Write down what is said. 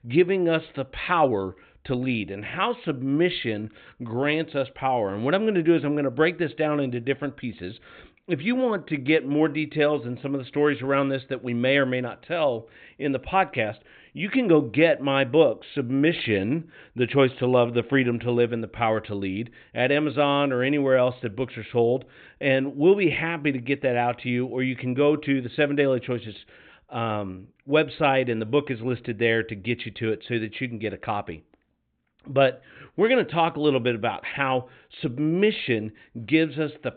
giving us the power. To lead and how submission grants us power. And what I'm going to do is I'm going to break this down into different pieces. If you want to get more details and some of the stories around this that we may or may not tell in the podcast, you can go get my book, Submission The Choice to Love, The Freedom to Live, and The Power to Lead at Amazon or anywhere else that books are sold. And we'll be happy to get that out to you. Or you can go to the Seven Daily Choices um, website and the book is listed there to get you to it so that you can get a copy. But we're going to talk a little bit about how submission gives us the